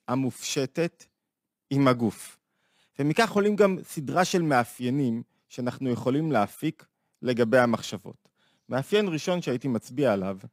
המופשטת עם הגוף. ומכך עולים גם סדרה של מאפיינים שאנחנו יכולים להפיק לגבי המחשבות. מאפיין ראשון שהייתי מצביע עליו